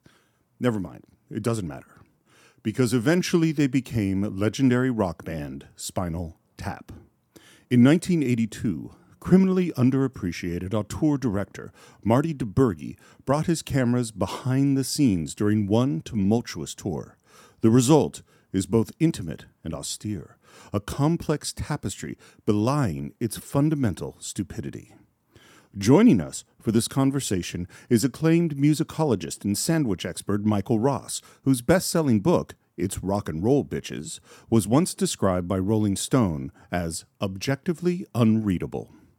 never mind. It doesn't matter. Because eventually they became legendary rock band Spinal Tap. In 1982, criminally underappreciated tour director Marty de brought his cameras behind the scenes during one tumultuous tour. The result is both intimate and austere, a complex tapestry belying its fundamental stupidity. Joining us for this conversation is acclaimed musicologist and sandwich expert Michael Ross, whose best selling book, It's Rock and Roll Bitches, was once described by Rolling Stone as objectively unreadable.